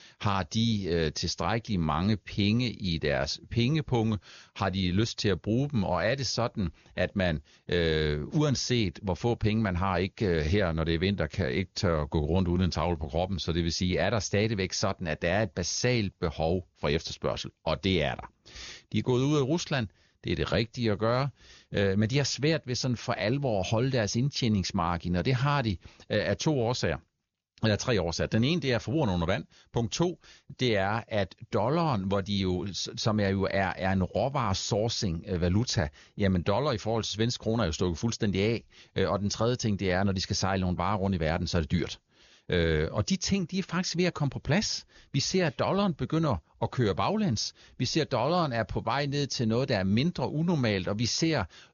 Har de øh, tilstrækkeligt mange penge i deres pengepunge? Har de lyst til at bruge dem? Og er det sådan, at man øh, uanset hvor få penge man har, ikke øh, her, når det er vinter, kan ikke tage gå rundt uden en tavle på kroppen? Så det vil sige, er der stadigvæk sådan, at der er et basalt behov for efterspørgsel? Og det er der. De er gået ud af Rusland. Det er det rigtige at gøre. Men de har svært ved sådan for alvor at holde deres indtjeningsmargin, og det har de af to årsager, eller tre årsager. Den ene det er forbrugerne under vand. Punkt to det er at dollaren, hvor de jo som er jo er, er en sourcing valuta. Jamen dollar i forhold til svenske kroner er jo stået fuldstændig af. Og den tredje ting det er, når de skal sejle nogle varer rundt i verden, så er det dyrt. Og de ting, de er faktisk ved at komme på plads. Vi ser at dollaren begynder og køre baglands. Vi ser, at dollaren er på vej ned til noget, der er mindre unormalt, og vi ser